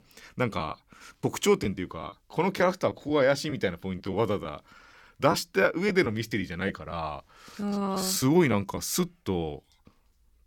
なんか特徴点というかこのキャラクターここ怪しいみたいなポイントをわざわざ出した上でのミステリーじゃないからす,すごいなんかスッと